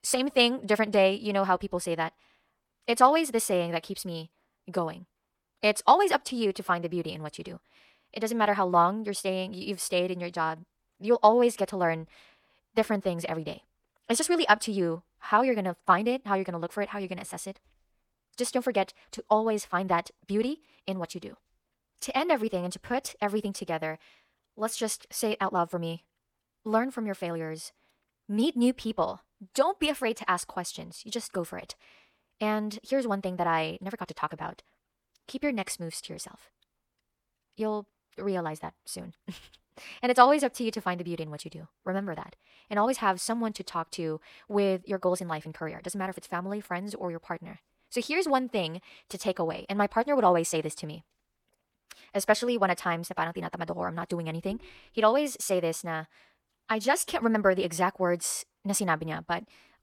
same thing, different day. You know how people say that. It's always this saying that keeps me going. It's always up to you to find the beauty in what you do. It doesn't matter how long you're staying, you've stayed in your job. You'll always get to learn different things every day. It's just really up to you how you're going to find it, how you're going to look for it, how you're going to assess it. Just don't forget to always find that beauty in what you do. To end everything and to put everything together, Let's just say it out loud for me. Learn from your failures. Meet new people. Don't be afraid to ask questions. You just go for it. And here's one thing that I never got to talk about keep your next moves to yourself. You'll realize that soon. and it's always up to you to find the beauty in what you do. Remember that. And always have someone to talk to with your goals in life and career it doesn't matter if it's family friends or your partner so here's one thing to take away and my partner would always say this to me especially when at times or i'm not doing anything he'd always say this na i just can't remember the exact words niya, but